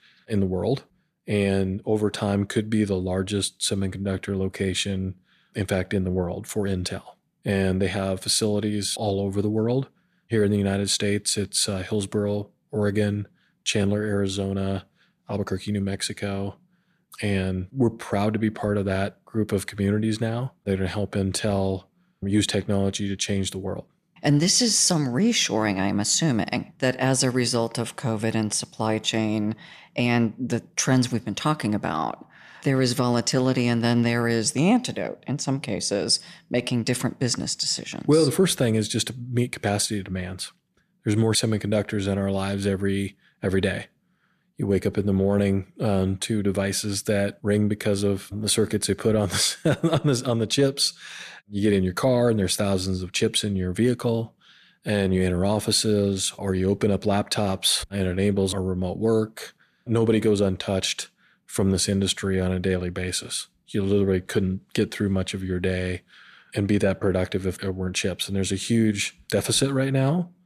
in the world, and over time could be the largest semiconductor location, in fact, in the world for Intel. And they have facilities all over the world. Here in the United States, it's uh, Hillsboro, Oregon; Chandler, Arizona; Albuquerque, New Mexico. And we're proud to be part of that group of communities. Now that are gonna help Intel use technology to change the world and this is some reshoring i am assuming that as a result of covid and supply chain and the trends we've been talking about there is volatility and then there is the antidote in some cases making different business decisions well the first thing is just to meet capacity demands there's more semiconductors in our lives every every day you wake up in the morning on um, two devices that ring because of the circuits they put on the, on, the, on the chips. You get in your car and there's thousands of chips in your vehicle and you enter offices or you open up laptops and it enables our remote work. Nobody goes untouched from this industry on a daily basis. You literally couldn't get through much of your day and be that productive if there weren't chips. And there's a huge deficit right now.